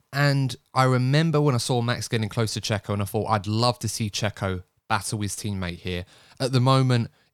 and I remember when I saw Max getting close to Checo and I thought, I'd love to see Checo battle his teammate here. At the moment...